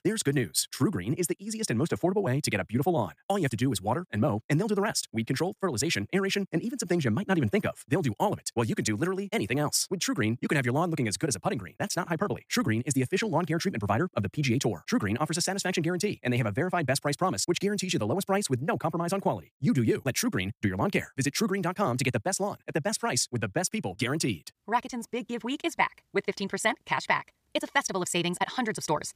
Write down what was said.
there's good news. True Green is the easiest and most affordable way to get a beautiful lawn all you have to do is water and mow and they'll do the rest weed control fertilization aeration and even some things you might not even think of they'll do all of it while well, you can do literally anything else with truegreen you can have your lawn looking as good as a putting green that's not hyperbole True Green is the official lawn care treatment provider of the pga tour True Green offers a satisfaction guarantee and they have a verified best price promise which guarantees you the lowest price with no compromise on quality you do you. Let TrueGreen do your lawn care. Visit truegreen.com to get the best lawn at the best price with the best people guaranteed. Rakuten's Big Give Week is back with 15% cash back. It's a festival of savings at hundreds of stores,